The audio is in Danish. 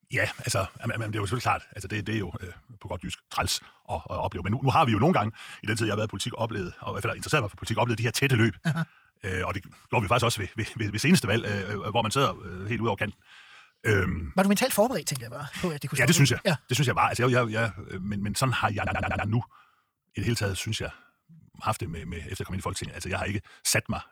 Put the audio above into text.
Ja, altså, amen, amen, det er jo selvfølgelig klart, altså det, det er jo øh, på godt jysk træls at, at opleve, men nu, nu har vi jo nogle gange i den tid, jeg har været i politik oplevet, og i hvert fald interesseret mig for politik, oplevet de her tætte løb, uh-huh. Æ, og det går vi jo faktisk også ved, ved, ved, ved seneste valg, øh, øh, hvor man sidder øh, helt ud over kanten, Øhm, var du mentalt forberedt, tænker jeg, bare, på, at det kunne stå Ja, det ud? synes jeg. Ja. Det synes jeg, var. Altså, jeg var. Jeg, jeg, men, men sådan har jeg nu i det hele taget, synes jeg, haft det med, med efter at komme ind i Folketinget. Altså, jeg har ikke sat mig